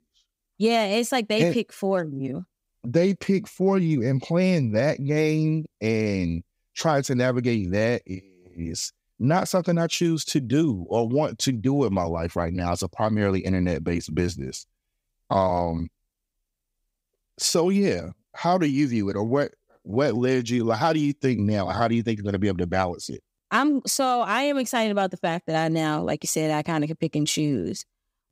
Yeah, it's like they and pick for you. They pick for you and playing that game and trying to navigate that is not something I choose to do or want to do in my life right now it's a primarily internet-based business um so yeah how do you view it or what what led you how do you think now how do you think you're going to be able to balance it I'm so I am excited about the fact that I now like you said I kind of can pick and choose